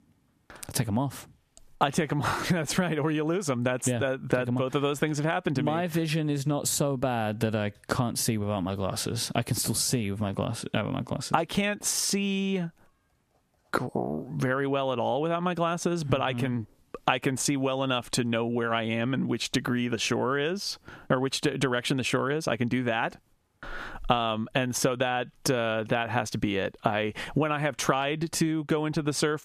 I take them off. I take them off. That's right, or you lose them. That's yeah, that. that them both of those things have happened to my me. My vision is not so bad that I can't see without my glasses. I can still see with my, glass, uh, with my glasses. I can't see very well at all without my glasses. But mm-hmm. I can, I can see well enough to know where I am and which degree the shore is, or which d- direction the shore is. I can do that, um, and so that uh, that has to be it. I when I have tried to go into the surf